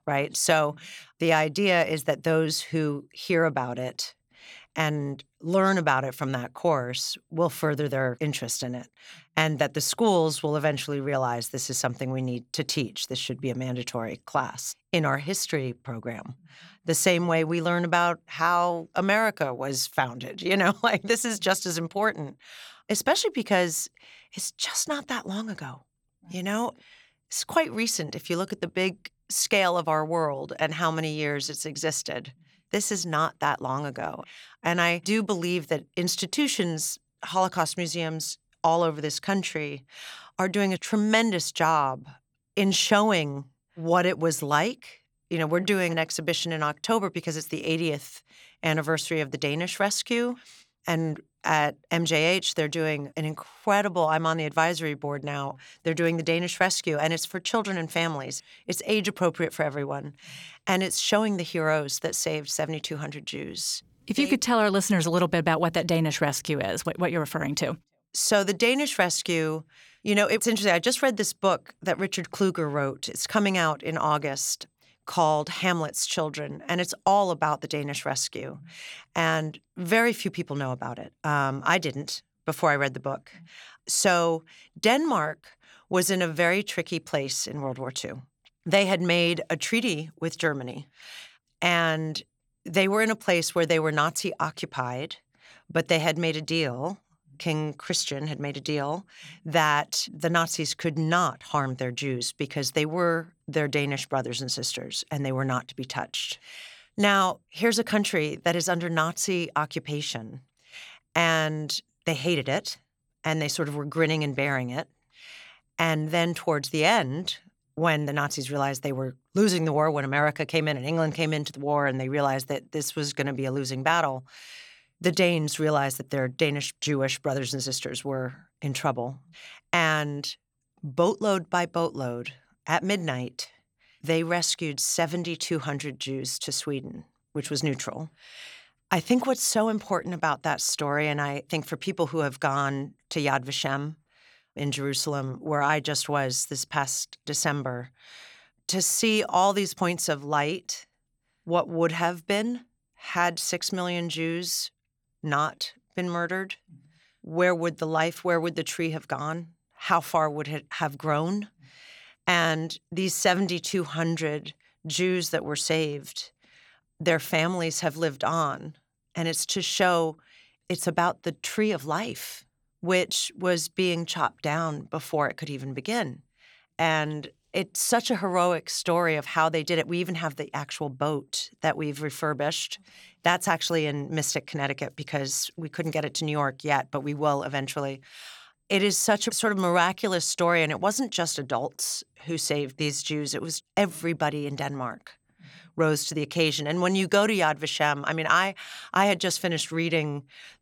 right? So the idea is that those who hear about it and learn about it from that course will further their interest in it, and that the schools will eventually realize this is something we need to teach. This should be a mandatory class in our history program, the same way we learn about how America was founded. You know, like this is just as important especially because it's just not that long ago. You know, it's quite recent if you look at the big scale of our world and how many years it's existed. This is not that long ago. And I do believe that institutions, Holocaust museums all over this country are doing a tremendous job in showing what it was like. You know, we're doing an exhibition in October because it's the 80th anniversary of the Danish rescue and at MJH, they're doing an incredible. I'm on the advisory board now. They're doing the Danish Rescue, and it's for children and families. It's age appropriate for everyone. And it's showing the heroes that saved 7,200 Jews. If you could tell our listeners a little bit about what that Danish Rescue is, what, what you're referring to. So, the Danish Rescue, you know, it's interesting. I just read this book that Richard Kluger wrote, it's coming out in August called hamlet's children and it's all about the danish rescue and very few people know about it um, i didn't before i read the book so denmark was in a very tricky place in world war ii they had made a treaty with germany and they were in a place where they were nazi occupied but they had made a deal king christian had made a deal that the nazis could not harm their jews because they were their danish brothers and sisters and they were not to be touched now here's a country that is under nazi occupation and they hated it and they sort of were grinning and bearing it and then towards the end when the nazis realized they were losing the war when america came in and england came into the war and they realized that this was going to be a losing battle the danes realized that their danish jewish brothers and sisters were in trouble and boatload by boatload at midnight, they rescued 7,200 Jews to Sweden, which was neutral. I think what's so important about that story, and I think for people who have gone to Yad Vashem in Jerusalem, where I just was this past December, to see all these points of light, what would have been had six million Jews not been murdered? Mm-hmm. Where would the life, where would the tree have gone? How far would it have grown? And these 7,200 Jews that were saved, their families have lived on. And it's to show it's about the tree of life, which was being chopped down before it could even begin. And it's such a heroic story of how they did it. We even have the actual boat that we've refurbished. That's actually in Mystic, Connecticut because we couldn't get it to New York yet, but we will eventually it is such a sort of miraculous story and it wasn't just adults who saved these jews it was everybody in denmark rose to the occasion and when you go to yad vashem i mean I, I had just finished reading